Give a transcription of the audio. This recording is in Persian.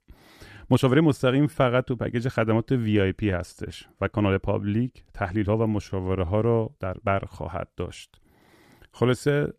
مشاوره مستقیم فقط تو پکیج خدمات وی آی پی هستش و کانال پابلیک تحلیل ها و مشاوره ها رو در بر خواهد داشت خلاصه